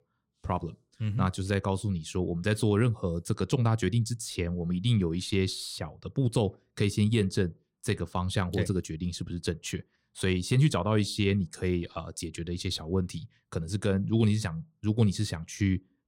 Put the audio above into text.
problem，那就是在告诉你说，我们在做任何这个重大决定之前，我们一定有一些小的步骤可以先验证这个方向或这个决定是不是正确。所以先去找到一些你可以呃解决的一些小问题，可能是跟如果你是想，如果你是想去。